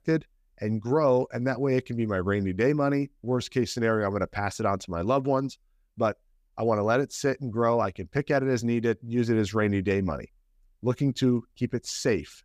and grow. And that way it can be my rainy day money. Worst case scenario, I'm going to pass it on to my loved ones. But I want to let it sit and grow. I can pick at it as needed, use it as rainy day money. Looking to keep it safe.